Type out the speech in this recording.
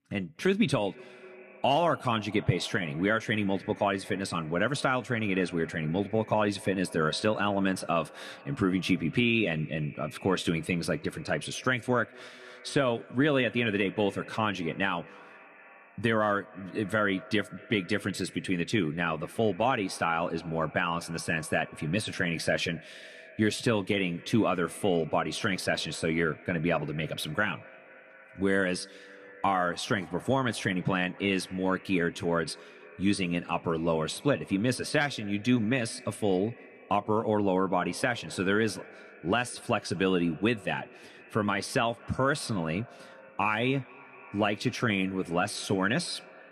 and truth be told all our conjugate based training we are training multiple qualities of fitness on whatever style of training it is we are training multiple qualities of fitness there are still elements of improving gpp and and of course doing things like different types of strength work so really at the end of the day both are conjugate now there are very diff- big differences between the two. Now, the full body style is more balanced in the sense that if you miss a training session, you're still getting two other full body strength sessions. So you're going to be able to make up some ground. Whereas our strength performance training plan is more geared towards using an upper lower split. If you miss a session, you do miss a full upper or lower body session. So there is l- less flexibility with that. For myself personally, I like to train with less soreness.